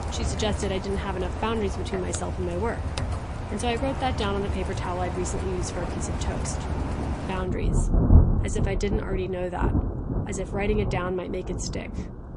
She suggested I didn't have enough boundaries between myself and my work. And so I wrote that down on the paper towel I'd recently used for a piece of toast. Boundaries. As if I didn't already know that. As if writing it down might make it stick.